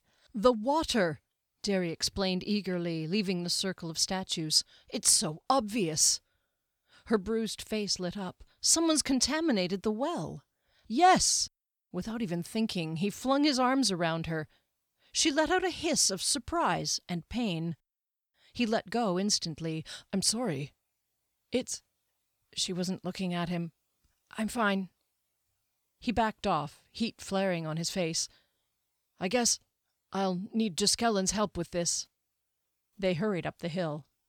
The water, Derry explained eagerly, leaving the circle of statues. It's so obvious. Her bruised face lit up. Someone's contaminated the well. Yes. Without even thinking, he flung his arms around her. She let out a hiss of surprise and pain. He let go instantly. I'm sorry. It's she wasn't looking at him. I'm fine. He backed off, heat flaring on his face. I guess I'll need Jaskellin's help with this. They hurried up the hill.